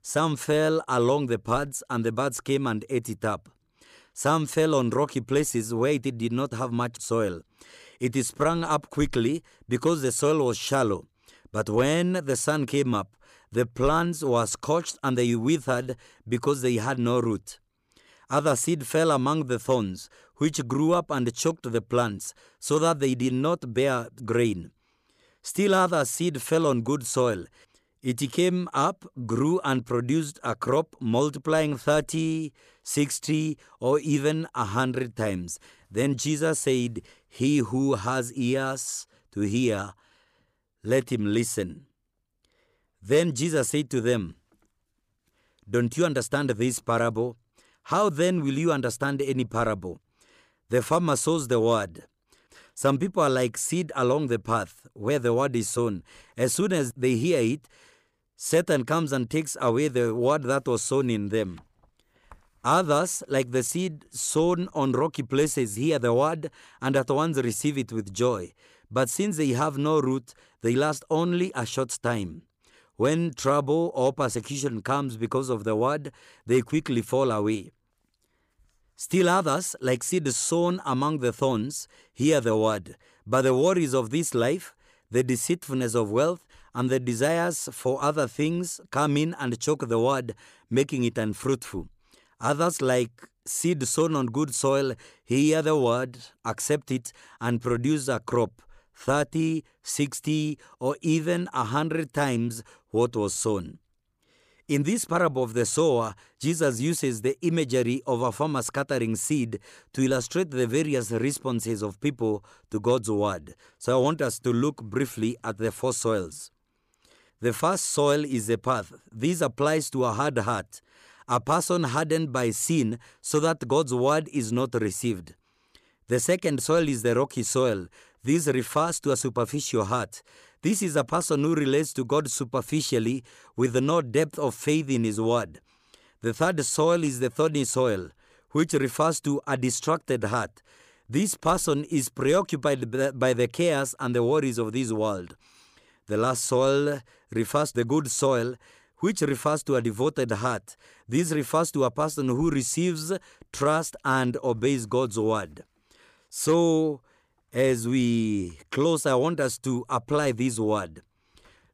some fell along the paths and the birds came and ate it up Some fell on rocky places where it did not have much soil It sprang up quickly because the soil was shallow but when the sun came up, the plants were scorched and they withered because they had no root. Other seed fell among the thorns, which grew up and choked the plants, so that they did not bear grain. Still other seed fell on good soil. It came up, grew, and produced a crop, multiplying thirty, sixty, or even a hundred times. Then Jesus said, He who has ears to hear, let him listen. Then Jesus said to them, Don't you understand this parable? How then will you understand any parable? The farmer sows the word. Some people are like seed along the path where the word is sown. As soon as they hear it, Satan comes and takes away the word that was sown in them. Others, like the seed sown on rocky places, hear the word and at once receive it with joy. But since they have no root they last only a short time. When trouble or persecution comes because of the word they quickly fall away. Still others like seed sown among the thorns hear the word but the worries of this life the deceitfulness of wealth and the desires for other things come in and choke the word making it unfruitful. Others like seed sown on good soil hear the word accept it and produce a crop. 30, 60, or even a 100 times what was sown. In this parable of the sower, Jesus uses the imagery of a farmer scattering seed to illustrate the various responses of people to God's word. So I want us to look briefly at the four soils. The first soil is the path. This applies to a hard heart, a person hardened by sin so that God's word is not received. The second soil is the rocky soil. This refers to a superficial heart. This is a person who relates to God superficially with no depth of faith in his word. The third soil is the thorny soil, which refers to a distracted heart. This person is preoccupied by the cares and the worries of this world. The last soil refers to the good soil, which refers to a devoted heart. This refers to a person who receives trust and obeys God's word. So, as we close, I want us to apply this word.